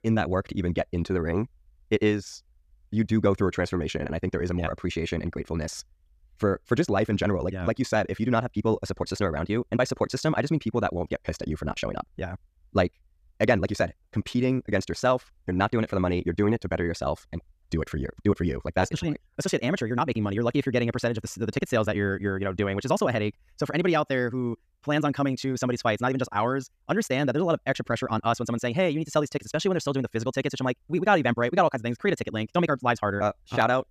in that work to even get into the ring, it is, you do go through a transformation. And I think there is a more yeah. appreciation and gratefulness. For, for just life in general, like yeah. like you said, if you do not have people a support system around you, and by support system, I just mean people that won't get pissed at you for not showing up. Yeah. Like, again, like you said, competing against yourself. You're not doing it for the money. You're doing it to better yourself and do it for you. Do it for you. Like that's, that's right. especially at amateur. You're not making money. You're lucky if you're getting a percentage of the the, the ticket sales that you're you're you know doing, which is also a headache. So, for anybody out there who plans on coming to somebody's fights, not even just ours, understand that there's a lot of extra pressure on us when someone's saying, hey, you need to sell these tickets, especially when they're still doing the physical tickets, which I'm like, we, we got Eventbrite, we got all kinds of things, create a ticket link, don't make our lives harder. Uh, Shout out!